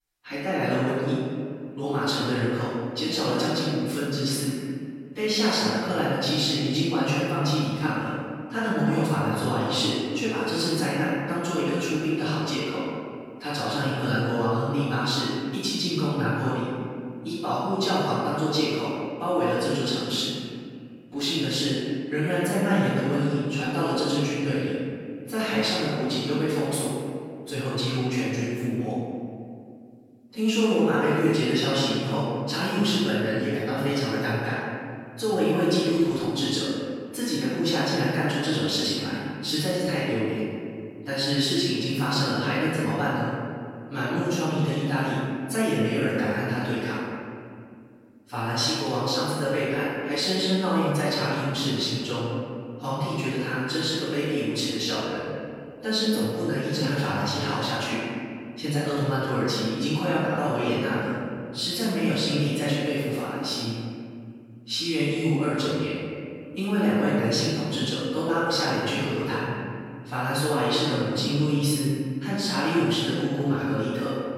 ，还带来了瘟疫，罗马城的人口减少了将近五分之四。被吓傻的克莱门七世已经完全放弃抵抗了，他的盟友法兰索瓦一世却把这次灾难当做一个出兵的好借口。他找上英格兰国王亨利八世，一起进攻拿坡里，以保护教皇当做借口，包围了这座城市。不幸的是。仍然在蔓延的瘟疫传到了这支军队里，在海上的补给又被封锁，最后几乎全军覆没。听说罗马被掠劫的消息以后，查理五世本人也感到非常的尴尬。作为一位基督徒统治者，自己的部下竟然干出这种事情来，实在是太丢脸。但是事情已经发生了，还能怎么办呢？满目疮痍的意大利再也没有人敢和他对抗。法兰西国王上次的背叛还深深烙印在查理五世的心中。皇帝觉得他真是个卑鄙无耻的小人，但是总不能一直和法兰西耗下去。现在鄂图曼土耳其已经快要打到维也纳了，实在没有心力再去对付法兰西。西元一五二九年，因为两位男性统治者都拉不下脸去和谈，法兰索瓦一世的母亲路易斯和查理五世的姑姑玛格丽特